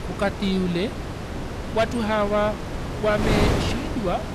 wakati ule watu hawa wameshindwa